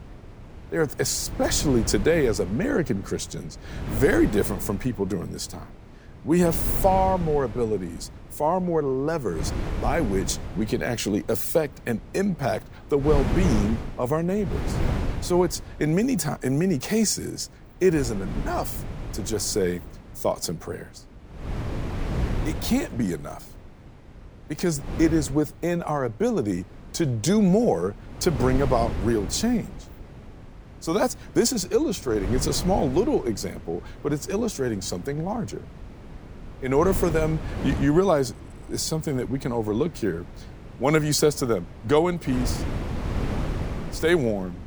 they're especially today as american christians very different from people during this time we have far more abilities far more levers by which we can actually affect and impact the well-being of our neighbors so it's in many times in many cases it isn't enough to just say thoughts and prayers it can't be enough because it is within our ability to do more to bring about real change. So that's this is illustrating. It's a small little example, but it's illustrating something larger. In order for them, you, you realize it's something that we can overlook here. One of you says to them, go in peace, stay warm,